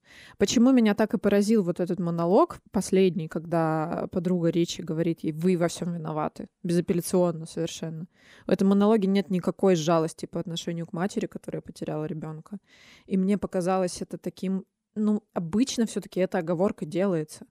Почему меня так и поразил вот этот монолог последний, когда подруга Ричи говорит ей, вы во всем виноваты, безапелляционно совершенно. В этом монологе нет никакой жалости по отношению к матери, которая потеряла ребенка. И мне показалось это таким... Ну, обычно все-таки эта оговорка делается.